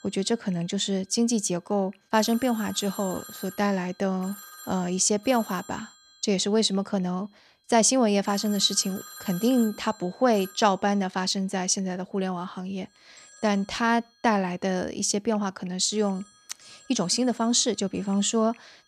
我觉得这可能就是经济结构发生变化之后所带来的。呃，一些变化吧，这也是为什么可能在新闻业发生的事情，肯定它不会照搬的发生在现在的互联网行业，但它带来的一些变化，可能是用一种新的方式，就比方说